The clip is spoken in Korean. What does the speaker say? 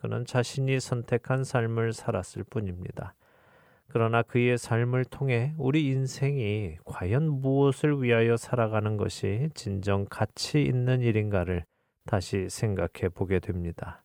그는 자신이 선택한 삶을 살았을 뿐입니다. 그러나 그의 삶을 통해 우리 인생이 과연 무엇을 위하여 살아가는 것이 진정 가치 있는 일인가를 다시 생각해 보게 됩니다.